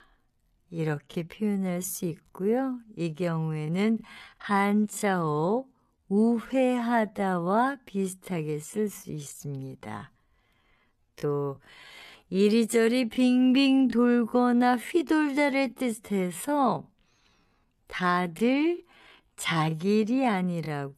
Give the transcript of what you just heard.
이렇게 표현할 수 있고요. 이 경우에는 한자어 우회하다와 비슷하게 쓸수 있습니다. 또, 이리저리 빙빙 돌거나 휘돌다를 뜻해서 다들 자기 일이